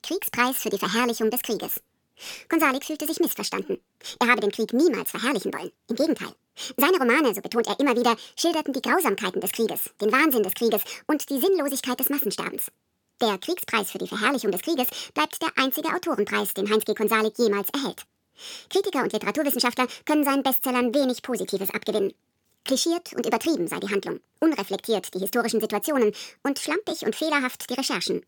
Kriegspreis für die Verherrlichung des Krieges. Konsalik fühlte sich missverstanden. Er habe den Krieg niemals verherrlichen wollen. Im Gegenteil. Seine Romane, so betont er immer wieder, schilderten die Grausamkeiten des Krieges, den Wahnsinn des Krieges und die Sinnlosigkeit des Massensterbens. Der Kriegspreis für die Verherrlichung des Krieges bleibt der einzige Autorenpreis, den Heinz G. Konsalik jemals erhält. Kritiker und Literaturwissenschaftler können seinen Bestsellern wenig Positives abgewinnen. Klischiert und übertrieben sei die Handlung. Unreflektiert die historischen Situationen und schlampig und fehlerhaft die Recherchen,